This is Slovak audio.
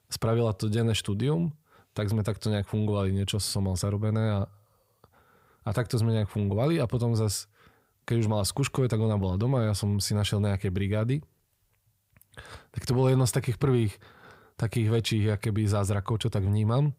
spravila to denné štúdium, tak sme takto nejak fungovali, niečo som mal zarobené a, a takto sme nejak fungovali a potom zase, keď už mala skúškovi, tak ona bola doma, ja som si našiel nejaké brigády. Tak to bolo jedno z takých prvých takých väčších, ja zázrakov, čo tak vnímam.